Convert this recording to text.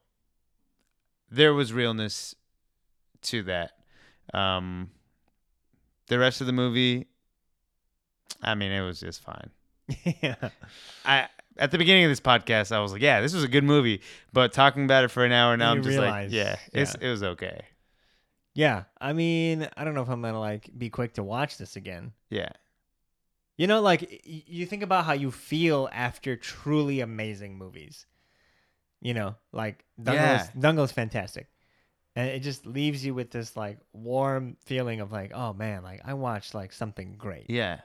there was realness to that. Um the rest of the movie I mean, it was just fine. yeah. I at the beginning of this podcast, I was like, yeah, this was a good movie, but talking about it for an hour now, you I'm just realize, like, yeah, it's, yeah, it was okay. Yeah. I mean, I don't know if I'm going to like be quick to watch this again. Yeah. You know, like y- you think about how you feel after truly amazing movies, you know, like Dungle is yeah. fantastic. And it just leaves you with this like warm feeling of like, oh man, like I watched like something great. Yeah.